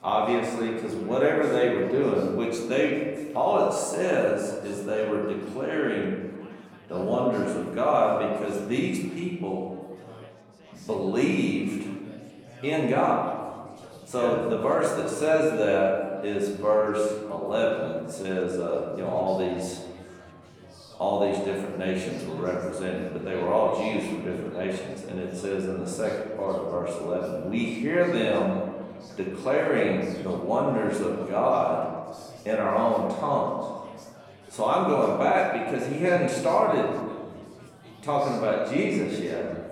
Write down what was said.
Obviously, because whatever they were doing, which they all it says is they were declaring the wonders of God, because these people believed in God. So yeah. the verse that says that is verse eleven. It says, uh, you know, all these. All these different nations were represented, but they were all Jews from different nations. And it says in the second part of verse 11, we hear them declaring the wonders of God in our own tongues. So I'm going back because he hadn't started talking about Jesus yet.